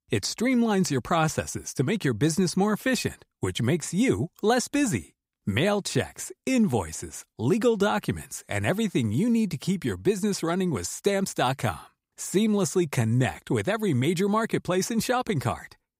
It streamlines your processes to make your business more efficient, which makes you less busy. Mail checks, invoices, legal documents, and everything you need to keep your business running with Stamps.com seamlessly connect with every major marketplace and shopping cart.